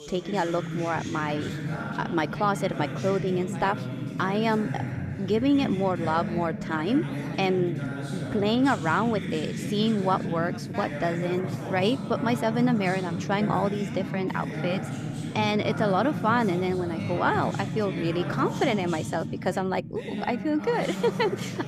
taking a look more at my uh, my closet, my clothing and stuff, I am giving it more love, more time, and playing around with it, seeing what works, what doesn't. Right, put myself in a mirror, and I'm trying all these different outfits. And it's a lot of fun, and then when I go out, wow, I feel really confident in myself because I'm like, "Ooh, I feel good.